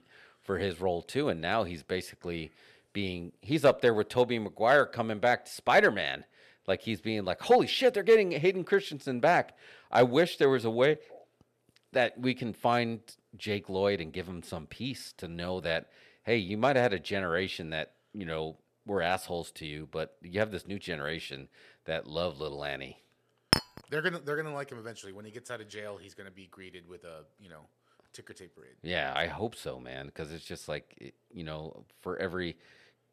for his role too, and now he's basically being he's up there with Tobey Maguire coming back to Spider Man, like he's being like, holy shit, they're getting Hayden Christensen back. I wish there was a way that we can find Jake Lloyd and give him some peace to know that. Hey, you might have had a generation that you know were assholes to you, but you have this new generation that love Little Annie. They're gonna they're gonna like him eventually. When he gets out of jail, he's gonna be greeted with a you know ticker tape parade. Yeah, I hope so, man. Because it's just like you know, for every